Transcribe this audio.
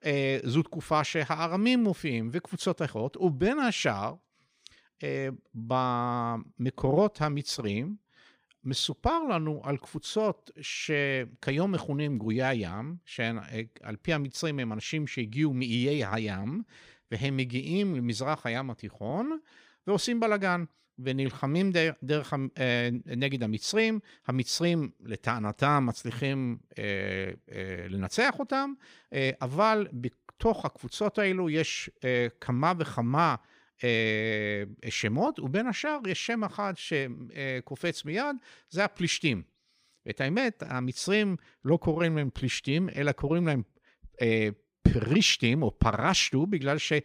זו תקופה שהארמים מופיעים וקבוצות אחרות, ובין השאר, במקורות המצרים, מסופר לנו על קבוצות שכיום מכונים גויי הים, שעל פי המצרים הם אנשים שהגיעו מאיי הים, והם מגיעים למזרח הים התיכון, ועושים בלאגן, ונלחמים דרך, דרך, נגד המצרים. המצרים, לטענתם, מצליחים לנצח אותם, אבל בתוך הקבוצות האלו יש כמה וכמה... שמות, ובין השאר יש שם אחד שקופץ מיד, זה הפלישתים. את האמת, המצרים לא קוראים להם פלישתים, אלא קוראים להם פרישתים, או פרשתו, בגלל